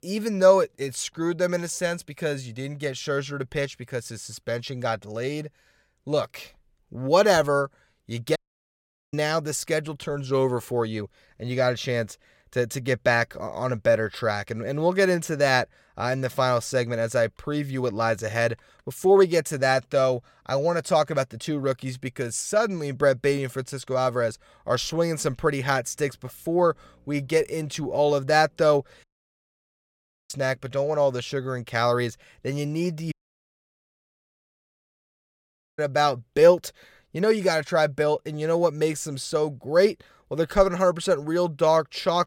even though it, it screwed them in a sense because you didn't get Scherzer to pitch because his suspension got delayed. Look, whatever you get now the schedule turns over for you and you got a chance to, to get back on a better track and, and we'll get into that uh, in the final segment as i preview what lies ahead before we get to that though i want to talk about the two rookies because suddenly brett Beatty and francisco alvarez are swinging some pretty hot sticks before we get into all of that though snack but don't want all the sugar and calories then you need the talking about built you know you gotta try built and you know what makes them so great well they're covered in 100% real dark